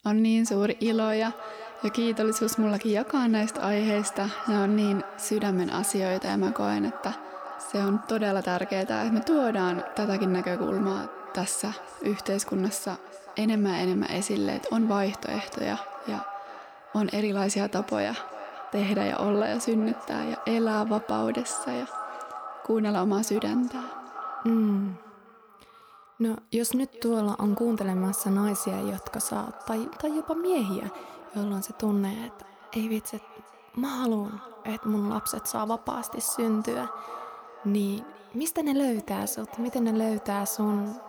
On niin suuri ilo ja, ja kiitollisuus mullakin jakaa näistä aiheista. Ne on niin sydämen asioita ja mä koen, että se on todella tärkeää, että me tuodaan tätäkin näkökulmaa tässä yhteiskunnassa enemmän ja enemmän esille. Että on vaihtoehtoja ja on erilaisia tapoja tehdä ja olla ja synnyttää ja elää vapaudessa ja kuunnella omaa sydäntää. Mm. No jos nyt tuolla on kuuntelemassa naisia, jotka saa, tai, tai jopa miehiä, joilla on se tunne, että ei vitsi, mä haluun, että mun lapset saa vapaasti syntyä, niin mistä ne löytää sut? Miten ne löytää sun